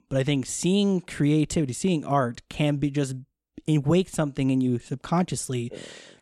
but I think seeing creativity, seeing art can be just awake something in you subconsciously